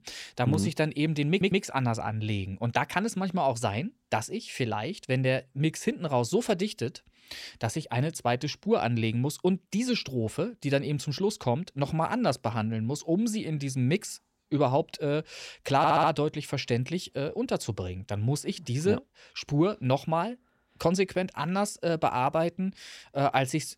Da mhm. muss ich dann eben den Mix anders anlegen. Und da kann es manchmal auch sein, dass ich vielleicht, wenn der Mix hinten raus so verdichtet, dass ich eine zweite Spur anlegen muss und diese Strophe, die dann eben zum Schluss kommt, nochmal anders behandeln muss, um sie in diesem Mix überhaupt äh, klar deutlich verständlich äh, unterzubringen. Dann muss ich diese ja. Spur nochmal konsequent anders äh, bearbeiten, äh, als ich es